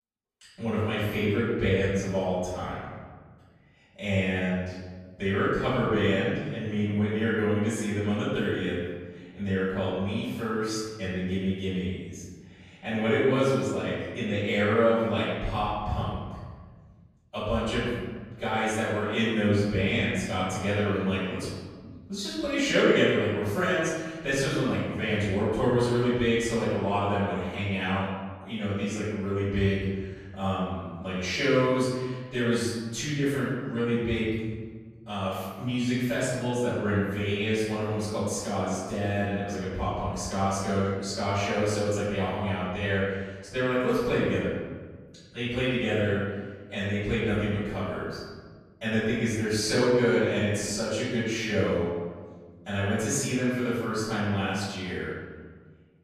one of my favorite bands of all time. And they were a cover band, and me and Whitney are going to see them on the 30th. And they were called Me First and the Gimme Gimmies. And what it was was like in the era of like pop punk, a bunch of guys that were in those bands got together and like, let's let's just play a show together like we're friends this was when like van's warp tour was really big so like a lot of them would hang out you know at these like really big um like shows there was two different really big uh f- music festivals that were in vegas one of them was called ska's dead and it was like a pop punk ska ska show so it's like they all hung out there so they were like let's play together they played together and they played nothing but covers and the thing is they're so good and it's such a good show and i went to see them for the first time last year